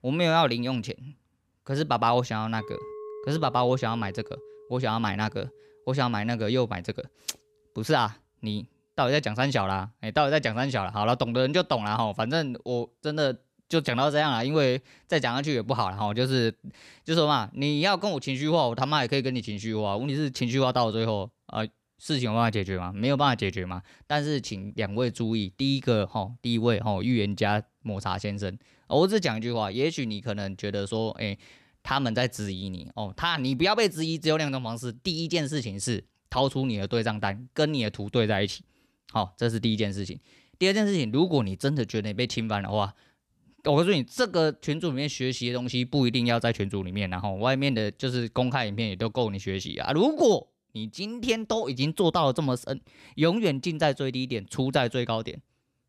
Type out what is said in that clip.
我没有要零用钱。可是爸爸，我想要那个。可是爸爸，我想要买这个，我想要买那个，我想要买那个又买这个。不是啊，你到底在讲三小啦？哎、欸，到底在讲三小了？好了，懂的人就懂了哈。反正我真的就讲到这样了，因为再讲下去也不好了哈。就是就是嘛，你要跟我情绪化，我他妈也可以跟你情绪化。问题是情绪化到了最后啊。呃事情有办法解决吗？没有办法解决吗？但是请两位注意，第一个吼、喔，第一位吼，预、喔、言家抹茶先生，我只讲一句话，也许你可能觉得说，哎、欸，他们在质疑你哦、喔，他你不要被质疑，只有两种方式。第一件事情是掏出你的对账单，跟你的图对在一起，好、喔，这是第一件事情。第二件事情，如果你真的觉得你被侵犯的话，我告诉你，这个群组里面学习的东西不一定要在群组里面、啊，然、喔、后外面的就是公开影片也都够你学习啊。如果你今天都已经做到了这么深，永远进在最低点，出在最高点